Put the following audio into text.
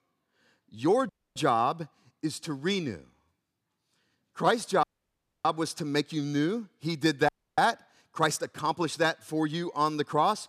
Your job is to renew. Christ's job was to make you new. He did that. Christ accomplished that for you on the cross.